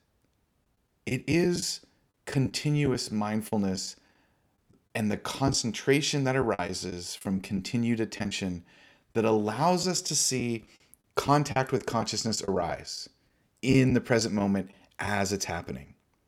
it is continuous mindfulness and the concentration that arises from continued attention that allows us to see contact with consciousness arise in the present moment as it's happening.